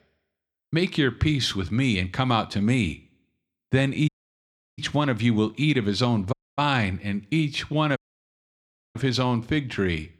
Make your peace with me and come out to me. Then each one of you will eat of his own vine, and each one of his own fig tree,